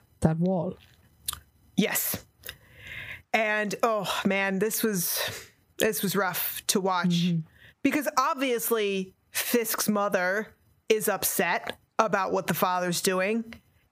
that wall. Yes. And oh man, this was, this was rough to watch mm-hmm. because obviously Fisk's mother is upset about what the father's doing